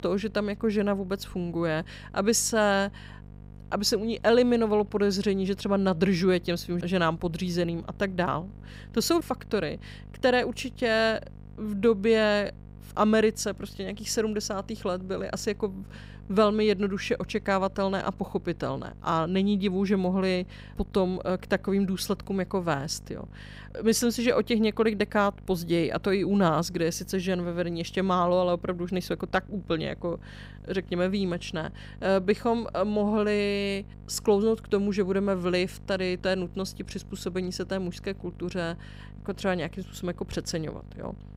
to, že tam jako žena vůbec funguje, aby se aby se u ní eliminovalo podezření, že třeba nadržuje těm svým ženám podřízeným a tak dál. To jsou faktory, které určitě v době v Americe, prostě nějakých 70. let, byly asi jako velmi jednoduše očekávatelné a pochopitelné. A není divu, že mohli potom k takovým důsledkům jako vést. Jo. Myslím si, že o těch několik dekád později, a to i u nás, kde je sice žen ve Věrni ještě málo, ale opravdu už nejsou jako tak úplně jako, řekněme, výjimečné, bychom mohli sklouznout k tomu, že budeme vliv tady té nutnosti přizpůsobení se té mužské kultuře jako třeba nějakým způsobem jako přeceňovat. Jo.